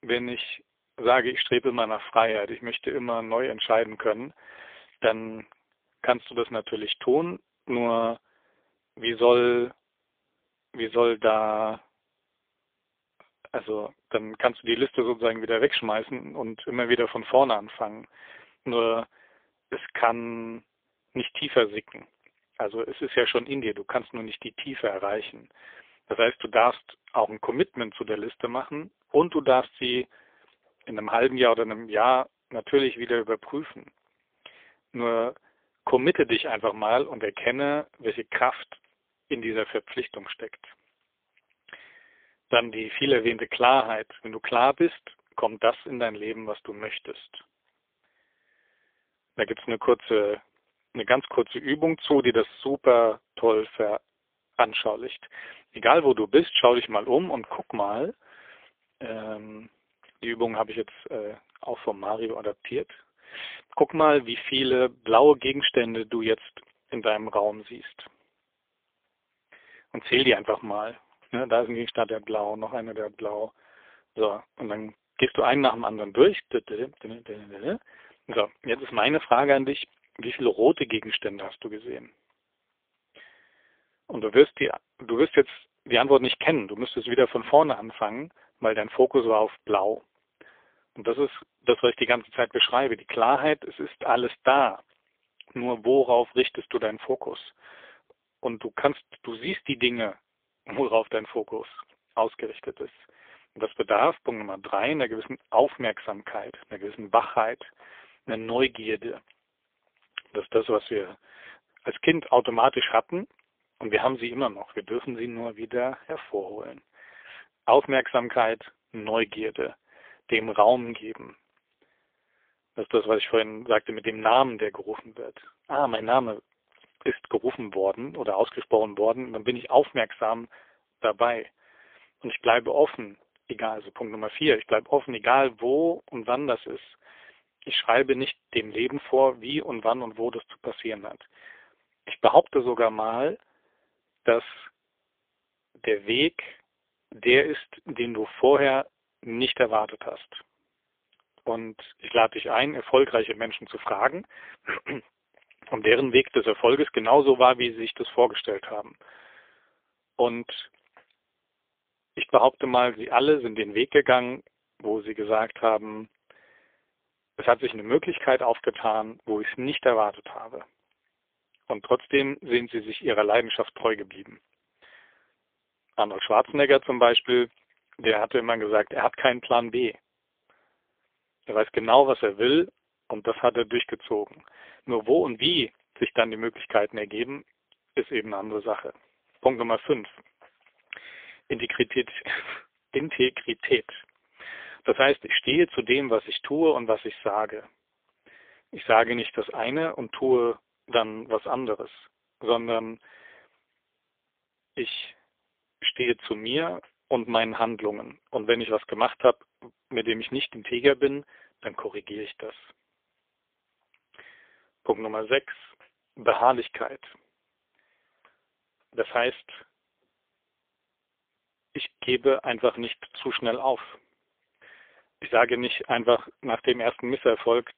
wenn ich Sage, ich strebe immer nach Freiheit, ich möchte immer neu entscheiden können, dann kannst du das natürlich tun. Nur, wie soll, wie soll da, also, dann kannst du die Liste sozusagen wieder wegschmeißen und immer wieder von vorne anfangen. Nur, es kann nicht tiefer sicken. Also, es ist ja schon in dir, du kannst nur nicht die Tiefe erreichen. Das heißt, du darfst auch ein Commitment zu der Liste machen und du darfst sie. In einem halben Jahr oder einem Jahr natürlich wieder überprüfen. Nur committe dich einfach mal und erkenne, welche Kraft in dieser Verpflichtung steckt. Dann die viel erwähnte Klarheit, wenn du klar bist, kommt das in dein Leben, was du möchtest. Da gibt es eine kurze, eine ganz kurze Übung zu, die das super toll veranschaulicht. Egal wo du bist, schau dich mal um und guck mal. Ähm, die Übung habe ich jetzt äh, auch von Mario adaptiert. Guck mal, wie viele blaue Gegenstände du jetzt in deinem Raum siehst. Und zähl die einfach mal. Ne, da ist ein Gegenstand, der hat blau, noch einer, der hat blau. So, und dann gehst du einen nach dem anderen durch. So, jetzt ist meine Frage an dich: Wie viele rote Gegenstände hast du gesehen? Und du wirst, die, du wirst jetzt die Antwort nicht kennen. Du müsstest wieder von vorne anfangen, weil dein Fokus war auf blau. Und das ist das, was ich die ganze Zeit beschreibe. Die Klarheit, es ist alles da. Nur worauf richtest du deinen Fokus? Und du kannst, du siehst die Dinge, worauf dein Fokus ausgerichtet ist. Und das bedarf, Punkt Nummer drei, einer gewissen Aufmerksamkeit, einer gewissen Wachheit, einer Neugierde. Das ist das, was wir als Kind automatisch hatten. Und wir haben sie immer noch, wir dürfen sie nur wieder hervorholen. Aufmerksamkeit, Neugierde. Dem Raum geben. Das ist das, was ich vorhin sagte, mit dem Namen, der gerufen wird. Ah, mein Name ist gerufen worden oder ausgesprochen worden, dann bin ich aufmerksam dabei. Und ich bleibe offen, egal, also Punkt Nummer vier, ich bleibe offen, egal wo und wann das ist. Ich schreibe nicht dem Leben vor, wie und wann und wo das zu passieren hat. Ich behaupte sogar mal, dass der Weg der ist, den du vorher nicht erwartet hast. Und ich lade dich ein, erfolgreiche Menschen zu fragen, um deren Weg des Erfolges genauso war, wie sie sich das vorgestellt haben. Und ich behaupte mal, sie alle sind den Weg gegangen, wo sie gesagt haben, es hat sich eine Möglichkeit aufgetan, wo ich es nicht erwartet habe. Und trotzdem sehen sie sich ihrer Leidenschaft treu geblieben. Arnold Schwarzenegger zum Beispiel, der hatte immer gesagt, er hat keinen Plan B. Er weiß genau, was er will und das hat er durchgezogen. Nur wo und wie sich dann die Möglichkeiten ergeben, ist eben eine andere Sache. Punkt Nummer 5. Integrität. Das heißt, ich stehe zu dem, was ich tue und was ich sage. Ich sage nicht das eine und tue dann was anderes, sondern ich stehe zu mir und meinen Handlungen. Und wenn ich was gemacht habe, mit dem ich nicht integer bin, dann korrigiere ich das. Punkt Nummer 6. Beharrlichkeit. Das heißt, ich gebe einfach nicht zu schnell auf. Ich sage nicht einfach nach dem ersten Misserfolg,